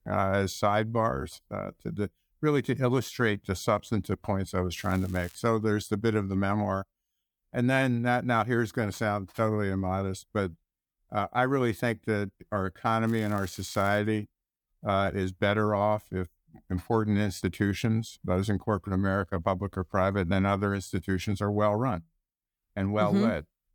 uh, as sidebars, uh, to the, really to illustrate the substantive points I was trying to make. So there's the bit of the memoir. And then that now here is going to sound totally immodest, but uh, I really think that our economy and our society uh, is better off if important institutions, those in corporate America, public or private, than other institutions are well-run and well-led. Mm-hmm.